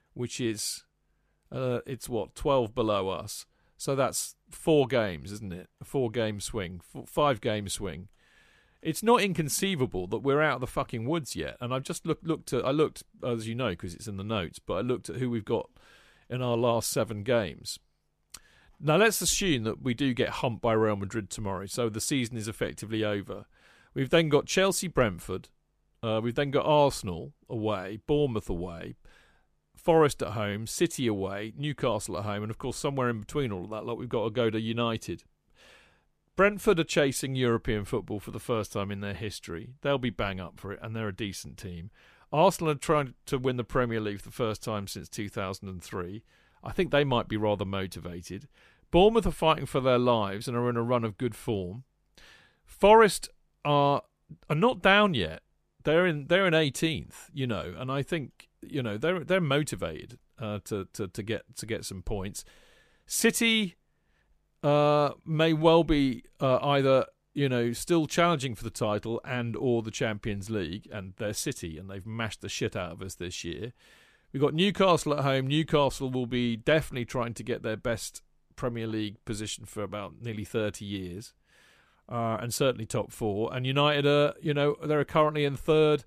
which is uh, it's what 12 below us. So that's four games, isn't it? A four-game swing, four, five-game swing. It's not inconceivable that we're out of the fucking woods yet, and I've just look, looked at. I looked, as you know, because it's in the notes. But I looked at who we've got in our last seven games. Now let's assume that we do get humped by Real Madrid tomorrow, so the season is effectively over. We've then got Chelsea, Brentford. Uh, we've then got Arsenal away, Bournemouth away, Forest at home, City away, Newcastle at home, and of course somewhere in between all of that, like we've got to go to United. Brentford are chasing European football for the first time in their history. They'll be bang up for it, and they're a decent team. Arsenal are trying to win the Premier League for the first time since 2003. I think they might be rather motivated. Bournemouth are fighting for their lives and are in a run of good form. Forest are are not down yet. They're in they're in 18th, you know, and I think you know they're they're motivated uh, to, to to get to get some points. City. Uh, may well be uh, either, you know, still challenging for the title and or the Champions League and their city, and they've mashed the shit out of us this year. We've got Newcastle at home. Newcastle will be definitely trying to get their best Premier League position for about nearly 30 years, uh, and certainly top four. And United, uh, you know, they're currently in third,